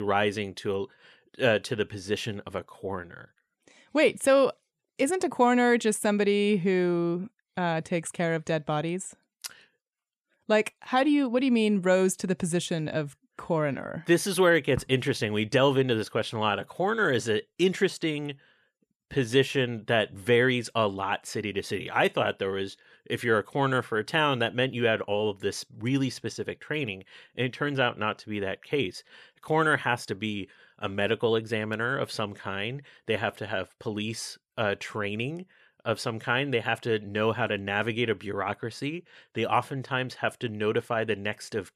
rising to uh, to the position of a coroner. Wait, so isn't a coroner just somebody who uh, takes care of dead bodies? Like, how do you? What do you mean rose to the position of? Coroner. This is where it gets interesting. We delve into this question a lot. A coroner is an interesting position that varies a lot city to city. I thought there was, if you're a coroner for a town, that meant you had all of this really specific training. And it turns out not to be that case. A coroner has to be a medical examiner of some kind, they have to have police uh, training of some kind they have to know how to navigate a bureaucracy they oftentimes have to notify the next of